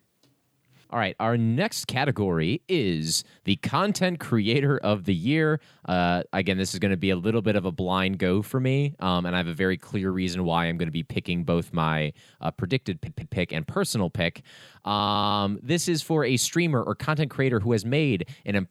all right, our next category is the content creator of the year. Uh, again, this is going to be a little bit of a blind go for me, um, and I have a very clear reason why I'm going to be picking both my uh, predicted pick and personal pick. Um, this is for a streamer or content creator who has made an